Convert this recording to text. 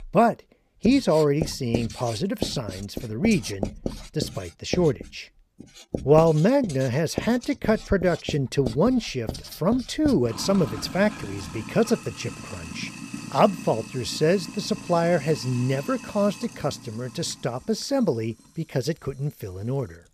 but he's already seeing positive signs for the region despite the shortage. While Magna has had to cut production to one shift from two at some of its factories because of the chip crunch, Abfalter says the supplier has never caused a customer to stop assembly because it couldn't fill an order.